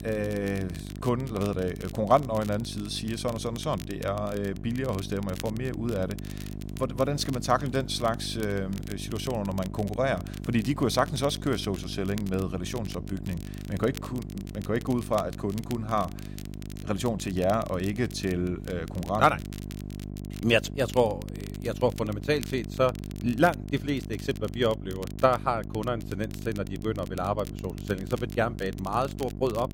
Øh, kunden, eller hvad konkurrenten over en anden side siger sådan og sådan og sådan, det er øh, billigere hos dem, og jeg får mere ud af det. Hvordan skal man takle den slags øh, situationer, når man konkurrerer, fordi de kunne sagtens også køre social selling med relationsopbygning. Man kan ikke kun, man kan ikke gå ud fra, at kunden kun har relation til jer og ikke til øh, konkurrenter. Nej nej. Jamen jeg, t- jeg tror jeg tror fundamentalt set, så langt de fleste eksempler vi oplever, der har kunder en tendens til, når de er begynder at ville arbejde med social selling, så vil de gerne bage et meget stort brød op.